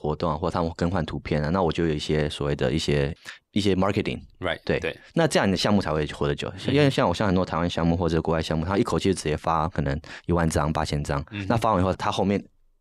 动啊，或者他们更换图片啊。那我就有一些所谓的一些一些 marketing，right？对对。那这样你的项目才会活得久。因为像我像很多台湾项目或者国外项目、嗯，他一口气直接发可能一万张八千张。那发完以后，他后面